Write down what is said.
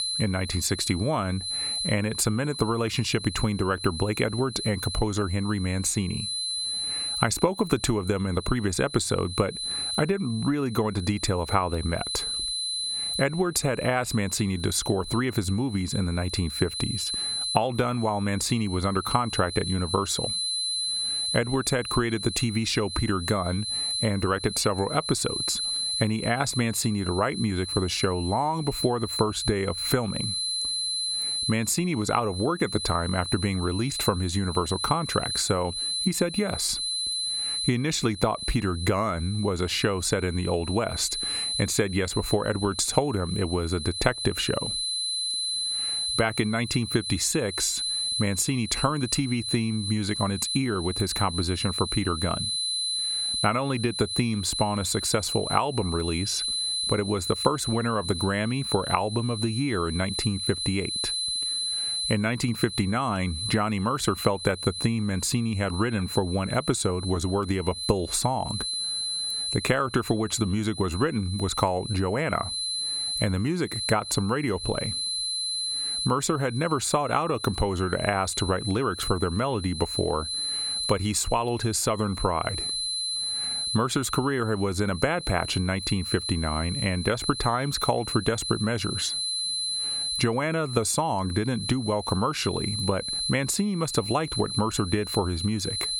in 1961, and it cemented the relationship between director Blake Edwards and composer Henry Mancini. I spoke of the two of them in the previous episode, but I didn't really go into detail of how they met. Edwards had asked Mancini to score three of his movies in the 1950s, all done while Mancini was under contract at Universal. Edwards had created the TV show Peter Gunn and directed several episodes. And he asked Mancini to write music for the show long before the first day of filming. Mancini was out of work at the time after being released from his universal contract, so he said yes. He initially thought Peter Gunn was a show set in the old west and said yes before Edwards told him it was a detective show. Back in 1956, Mancini turned the TV theme music on its ear with his composition for Peter Gunn. Not only did the theme spawn a successful album release, but it was the first winner of the Grammy for Album of the Year in 1958. In 1959, Johnny Mercer felt that the theme Mancini had written for one episode was worthy of a full song. The character for which the music was written was called Joanna, and the music got some radio play. Mercer had never sought out a composer to ask to write lyrics for their melody before, but he swallowed his Southern pride. Mercer's career was in a bad patch in 1959, and desperate times called for desperate measures. Joanna the Song didn't do well commercially, but Mancini must have liked what Mercer did for his music.